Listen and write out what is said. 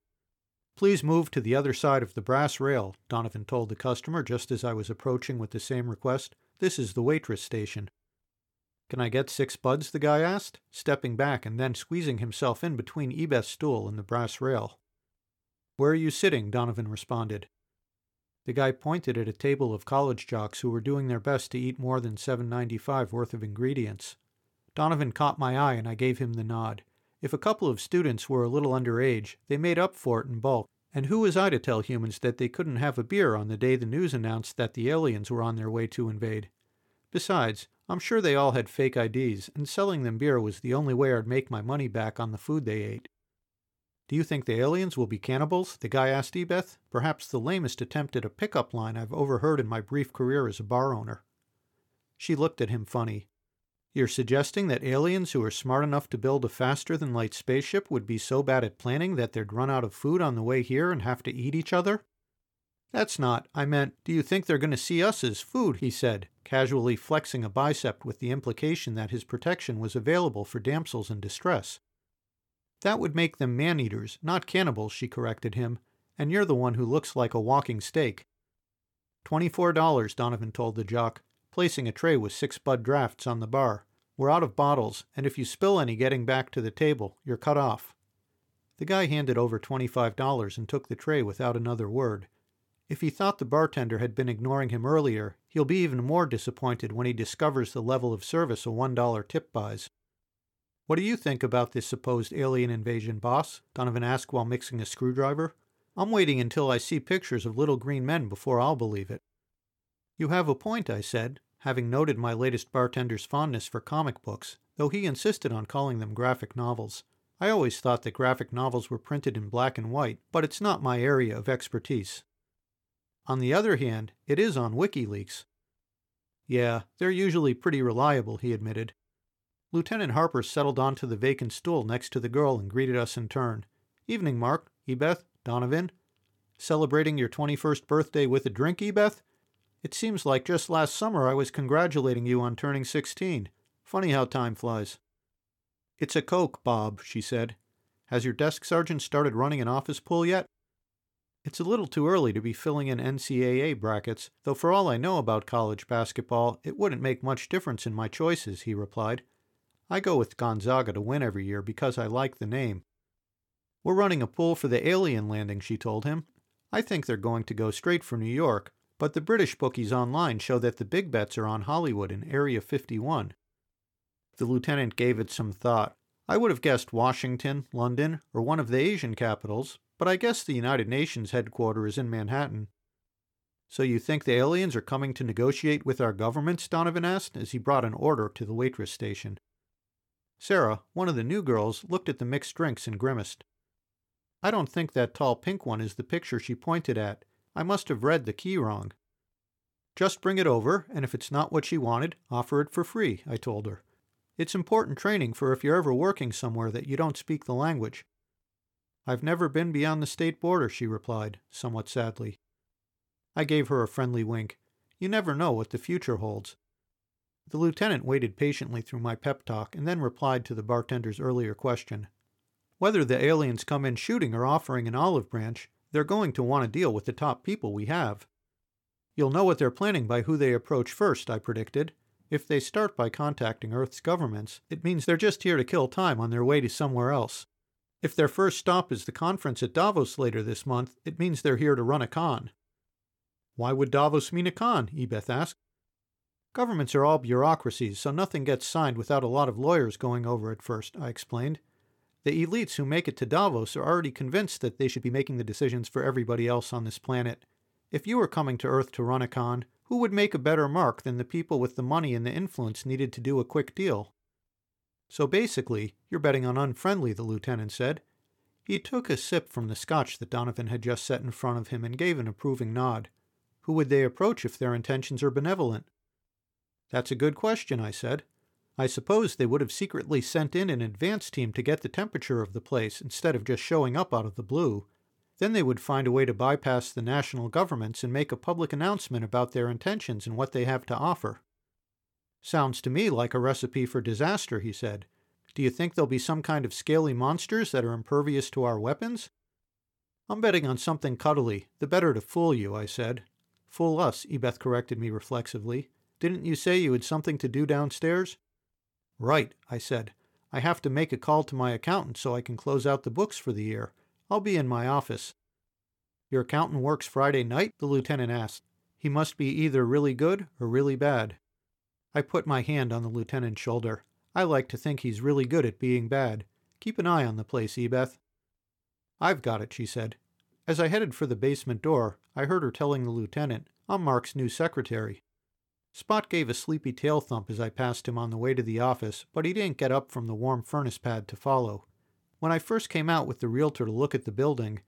please move to the other side of the brass rail donovan told the customer just as i was approaching with the same request this is the waitress station can i get six buds the guy asked stepping back and then squeezing himself in between ebeth's stool and the brass rail where are you sitting donovan responded the guy pointed at a table of college jocks who were doing their best to eat more than seven ninety five worth of ingredients. Donovan caught my eye and I gave him the nod. If a couple of students were a little under age they made up for it in bulk, and who was I to tell humans that they couldn't have a beer on the day the news announced that the aliens were on their way to invade? Besides, I'm sure they all had fake IDs, and selling them beer was the only way I'd make my money back on the food they ate. Do you think the aliens will be cannibals?" the guy asked Ebeth. Perhaps the lamest attempt at a pickup line I've overheard in my brief career as a bar owner. She looked at him funny. You're suggesting that aliens who are smart enough to build a faster-than-light spaceship would be so bad at planning that they'd run out of food on the way here and have to eat each other? That's not. I meant, do you think they're going to see us as food?" he said, casually flexing a bicep with the implication that his protection was available for damsels in distress that would make them man-eaters, not cannibals, she corrected him, and you're the one who looks like a walking steak. Twenty-four dollars, Donovan told the jock, placing a tray with six bud drafts on the bar. We're out of bottles, and if you spill any getting back to the table, you're cut off. The guy handed over twenty-five dollars and took the tray without another word. If he thought the bartender had been ignoring him earlier, he'll be even more disappointed when he discovers the level of service a one-dollar tip buys. What do you think about this supposed alien invasion, boss?" Donovan asked while mixing a screwdriver. "I'm waiting until I see pictures of little green men before I'll believe it." "You have a point," I said, having noted my latest bartender's fondness for comic books, though he insisted on calling them graphic novels. I always thought that graphic novels were printed in black and white, but it's not my area of expertise. "On the other hand, it is on WikiLeaks." "Yeah, they're usually pretty reliable," he admitted. Lieutenant Harper settled onto the vacant stool next to the girl and greeted us in turn. Evening, Mark, Ebeth, Donovan. Celebrating your twenty first birthday with a drink, Ebeth? It seems like just last summer I was congratulating you on turning sixteen. Funny how time flies. It's a coke, Bob, she said. Has your desk sergeant started running an office pool yet? It's a little too early to be filling in NCAA brackets, though for all I know about college basketball, it wouldn't make much difference in my choices, he replied i go with gonzaga to win every year because i like the name." "we're running a pool for the alien landing," she told him. "i think they're going to go straight for new york, but the british bookies online show that the big bets are on hollywood and area 51." the lieutenant gave it some thought. "i would have guessed washington, london, or one of the asian capitals, but i guess the united nations headquarters is in manhattan." "so you think the aliens are coming to negotiate with our governments?" donovan asked, as he brought an order to the waitress station. Sarah, one of the new girls, looked at the mixed drinks and grimaced. I don't think that tall pink one is the picture she pointed at. I must have read the key wrong. Just bring it over, and if it's not what she wanted, offer it for free, I told her. It's important training for if you're ever working somewhere that you don't speak the language. I've never been beyond the state border, she replied, somewhat sadly. I gave her a friendly wink. You never know what the future holds. The lieutenant waited patiently through my pep talk and then replied to the bartender's earlier question. Whether the aliens come in shooting or offering an olive branch, they're going to want to deal with the top people we have. You'll know what they're planning by who they approach first, I predicted. If they start by contacting Earth's governments, it means they're just here to kill time on their way to somewhere else. If their first stop is the conference at Davos later this month, it means they're here to run a con. Why would Davos mean a con? Ebeth asked governments are all bureaucracies so nothing gets signed without a lot of lawyers going over it first i explained the elites who make it to davos are already convinced that they should be making the decisions for everybody else on this planet. if you were coming to earth to run a con who would make a better mark than the people with the money and the influence needed to do a quick deal. so basically you're betting on unfriendly the lieutenant said he took a sip from the scotch that donovan had just set in front of him and gave an approving nod who would they approach if their intentions are benevolent. That's a good question, I said. I suppose they would have secretly sent in an advance team to get the temperature of the place instead of just showing up out of the blue. Then they would find a way to bypass the national governments and make a public announcement about their intentions and what they have to offer. Sounds to me like a recipe for disaster, he said. Do you think there'll be some kind of scaly monsters that are impervious to our weapons? I'm betting on something cuddly. The better to fool you, I said. Fool us, Ebeth corrected me reflexively. Didn't you say you had something to do downstairs? Right, I said. I have to make a call to my accountant so I can close out the books for the year. I'll be in my office. Your accountant works Friday night? the lieutenant asked. He must be either really good or really bad. I put my hand on the lieutenant's shoulder. I like to think he's really good at being bad. Keep an eye on the place, Ebeth. I've got it, she said. As I headed for the basement door, I heard her telling the lieutenant, I'm Mark's new secretary. Spot gave a sleepy tail thump as I passed him on the way to the office, but he didn't get up from the warm furnace pad to follow. When I first came out with the realtor to look at the building,